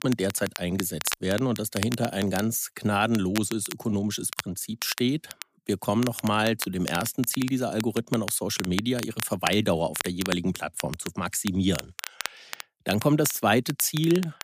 derzeit eingesetzt werden und dass dahinter ein ganz gnadenloses ökonomisches Prinzip steht. Wir kommen nochmal zu dem ersten Ziel dieser Algorithmen auf Social Media, ihre Verweildauer auf der jeweiligen Plattform zu maximieren. Dann kommt das zweite Ziel,